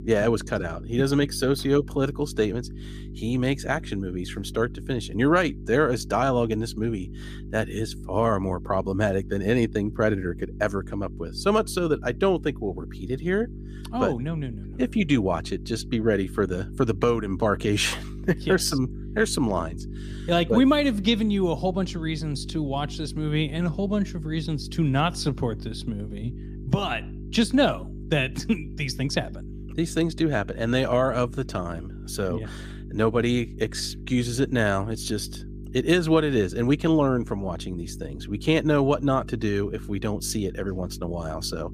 Yeah, it was cut out. He doesn't make socio-political statements. He makes action movies from start to finish. And you're right. There is dialogue in this movie that is far more problematic than anything Predator could ever come up with. So much so that I don't think we'll repeat it here. Oh, no, no, no, no. If right. you do watch it, just be ready for the for the boat embarkation. there's yes. some there's some lines. Yeah, like but, we might have given you a whole bunch of reasons to watch this movie and a whole bunch of reasons to not support this movie. But just know that these things happen. These things do happen and they are of the time. So yeah. nobody excuses it now. It's just, it is what it is. And we can learn from watching these things. We can't know what not to do if we don't see it every once in a while. So,